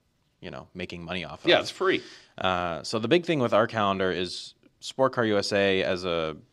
you know, making money off of it. Yeah, it's it. free. Uh, so the big thing with our calendar is Sport Car USA as a